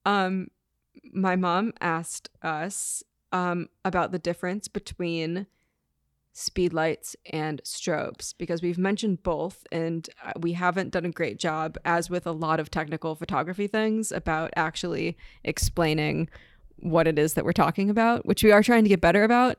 Um, my mom asked us um, about the difference between speed lights and strobes because we've mentioned both and we haven't done a great job as with a lot of technical photography things about actually explaining what it is that we're talking about which we are trying to get better about